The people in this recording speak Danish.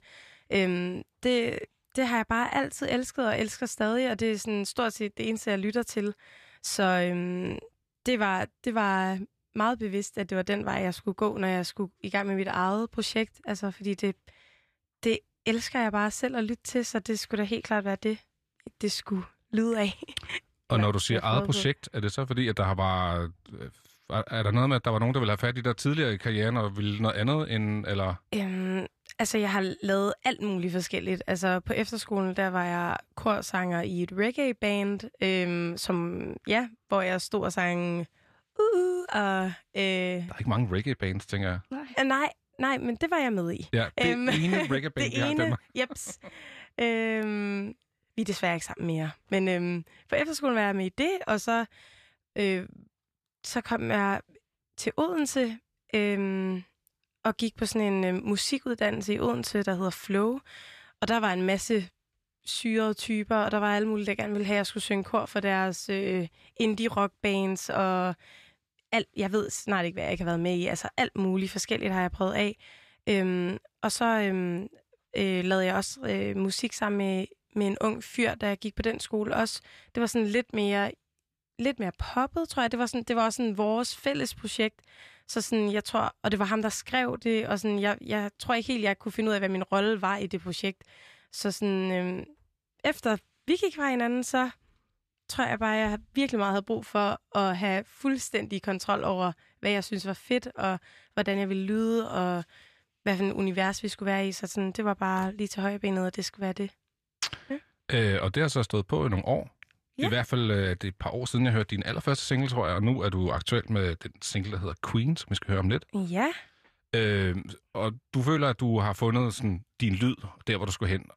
Øhm, det, det har jeg bare altid elsket og elsker stadig, og det er sådan stort set det eneste, jeg lytter til. Så øhm, det, var, det var meget bevidst, at det var den vej, jeg skulle gå, når jeg skulle i gang med mit eget projekt. Altså fordi det, det elsker jeg bare selv at lytte til, så det skulle da helt klart være det, det skulle lyde af. Og når du siger eget projekt, projekt, er det så fordi, at der har er der noget med, at der var nogen, der ville have fat i der tidligere i karrieren, og ville noget andet end, eller? Um, altså, jeg har lavet alt muligt forskelligt. Altså, på efterskolen, der var jeg korsanger i et reggae-band, øhm, som, ja, hvor jeg stod og sang, uh-uh, og, øh, Der er ikke mange reggae-bands, tænker jeg. Nej. Uh, nej, nej. men det var jeg med i. Ja, det um, ene reggae-band, jeg <vi har>, ene, har øh, Vi desværre er desværre ikke sammen mere. Men på øh, efterskolen var jeg med i det, og så... Øh, så kom jeg til Odense øh, og gik på sådan en øh, musikuddannelse i Odense, der hedder Flow. Og der var en masse syre-typer, og der var alt muligt, der gerne ville have, at jeg skulle synge kor for deres øh, indie-rock-bands. Og alt, jeg ved snart ikke, hvad jeg ikke har været med i. Altså alt muligt forskelligt har jeg prøvet af. Øh, og så øh, øh, lavede jeg også øh, musik sammen med, med en ung fyr, der gik på den skole også. Det var sådan lidt mere lidt mere poppet tror jeg det var, sådan, det var også sådan vores fælles projekt så sådan jeg tror og det var ham der skrev det og sådan. jeg, jeg tror ikke helt jeg kunne finde ud af hvad min rolle var i det projekt så sådan øh, efter vi gik hver hinanden så tror jeg bare at jeg virkelig meget havde brug for at have fuldstændig kontrol over hvad jeg synes var fedt og hvordan jeg ville lyde og hvad for en univers vi skulle være i så sådan det var bare lige til højrebenet og det skulle være det. Okay. Øh, og det har så stået på i nogle år. Ja. Det er I hvert fald det er et par år siden, jeg hørte din allerførste single, tror jeg, og nu er du aktuelt med den single, der hedder Queen, som vi skal høre om lidt. Ja. Øh, og du føler, at du har fundet sådan, din lyd der, hvor du skal hen,